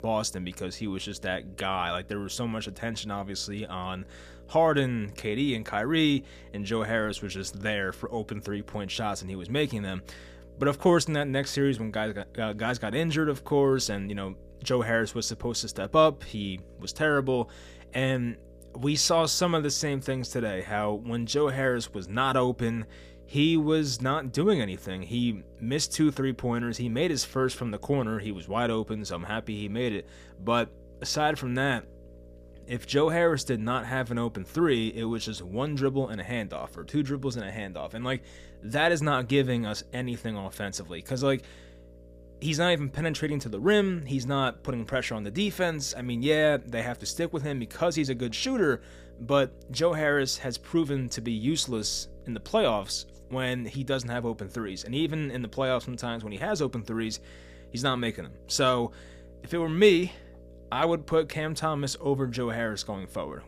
Boston because he was just that guy. Like there was so much attention, obviously, on Harden, KD, and Kyrie, and Joe Harris was just there for open three-point shots and he was making them. But of course, in that next series when guys got, uh, guys got injured, of course, and you know Joe Harris was supposed to step up, he was terrible, and. We saw some of the same things today. How when Joe Harris was not open, he was not doing anything. He missed two three pointers. He made his first from the corner. He was wide open, so I'm happy he made it. But aside from that, if Joe Harris did not have an open three, it was just one dribble and a handoff, or two dribbles and a handoff. And, like, that is not giving us anything offensively. Because, like, He's not even penetrating to the rim. He's not putting pressure on the defense. I mean, yeah, they have to stick with him because he's a good shooter, but Joe Harris has proven to be useless in the playoffs when he doesn't have open threes. And even in the playoffs, sometimes when he has open threes, he's not making them. So if it were me, I would put Cam Thomas over Joe Harris going forward.